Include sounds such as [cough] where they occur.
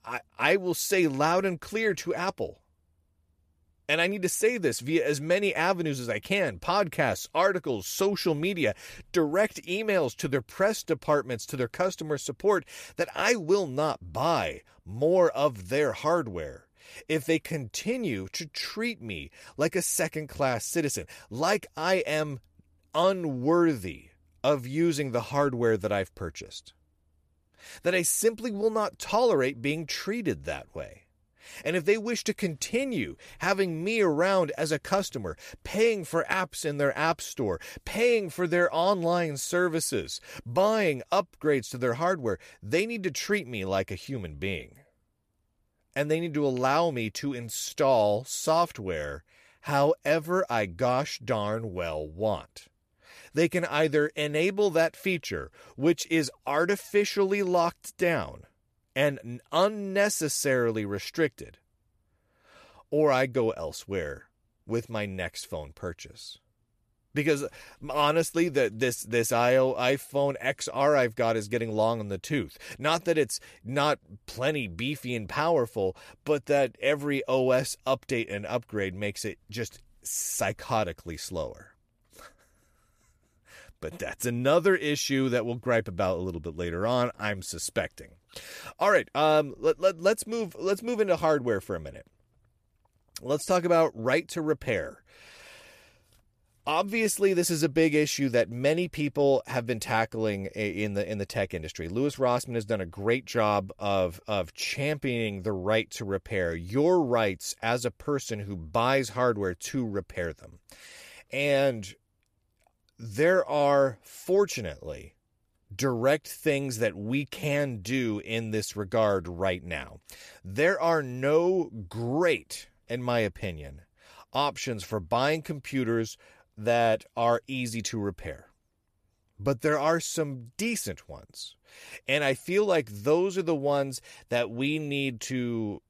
I, I will say loud and clear to Apple. And I need to say this via as many avenues as I can podcasts, articles, social media, direct emails to their press departments, to their customer support that I will not buy more of their hardware if they continue to treat me like a second class citizen, like I am unworthy of using the hardware that I've purchased, that I simply will not tolerate being treated that way. And if they wish to continue having me around as a customer, paying for apps in their app store, paying for their online services, buying upgrades to their hardware, they need to treat me like a human being. And they need to allow me to install software however I gosh darn well want. They can either enable that feature, which is artificially locked down. And unnecessarily restricted, or I go elsewhere with my next phone purchase, because honestly, the, this this iPhone XR I've got is getting long in the tooth. Not that it's not plenty beefy and powerful, but that every OS update and upgrade makes it just psychotically slower. [laughs] but that's another issue that we'll gripe about a little bit later on. I'm suspecting. All right, um, let, let, let's move let's move into hardware for a minute. Let's talk about right to repair. Obviously this is a big issue that many people have been tackling in the in the tech industry. Lewis Rossman has done a great job of of championing the right to repair your rights as a person who buys hardware to repair them. And there are fortunately, Direct things that we can do in this regard right now. There are no great, in my opinion, options for buying computers that are easy to repair. But there are some decent ones. And I feel like those are the ones that we need to